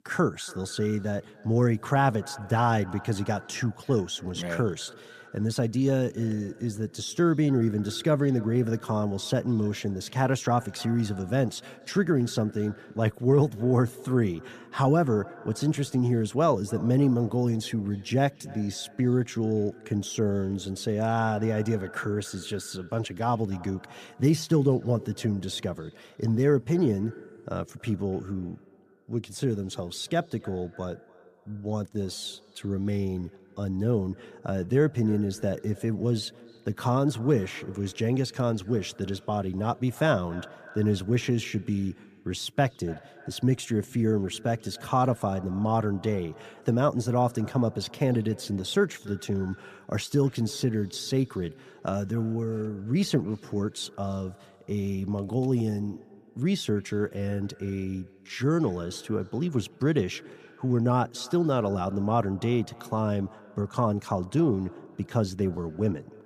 curse they'll say that maury kravitz died because he got too close and was right. cursed and this idea is, is that disturbing or even discovering the grave of the Khan will set in motion this catastrophic series of events, triggering something like World War III. However, what's interesting here as well is that many Mongolians who reject these spiritual concerns and say, ah, the idea of a curse is just a bunch of gobbledygook, they still don't want the tomb discovered. In their opinion, uh, for people who would consider themselves skeptical but want this to remain. Unknown. Uh, their opinion is that if it was the Khan's wish, if it was Genghis Khan's wish that his body not be found, then his wishes should be respected. This mixture of fear and respect is codified in the modern day. The mountains that often come up as candidates in the search for the tomb are still considered sacred. Uh, there were recent reports of a Mongolian researcher and a journalist who I believe was British who were not still not allowed in the modern day to climb burkhan kaldoon because they were women